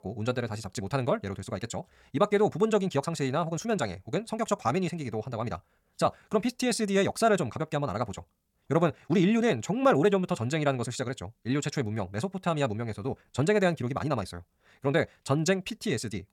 운전대를 다시 잡지 못하는 걸 예로 들 수가 있겠죠. 이 밖에도 부분적인 기억상실이나 혹은 수면장애, 혹은 성격적 과민이 생기기도 한다고 합니다. 자, 그럼 PTSD의 역사를 좀 가볍게 한번 알아가 보죠. 여러분, 우리 인류는 정말 오래전부터 전쟁이라는 것을 시작을 했죠. 인류 최초의 문명, 메소포타미아 문명에서도 전쟁에 대한 기록이 많이 남아 있어요. 그런데 전쟁 PTSD